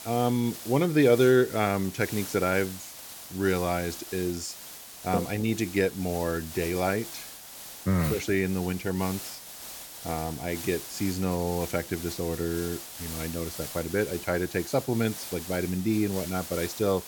yeah um one of the other um techniques that i've realized is um, yeah. i need to get more daylight Especially in the winter months, um I get seasonal affective disorder. You know, I notice that quite a bit. I try to take supplements like vitamin D and whatnot, but I still,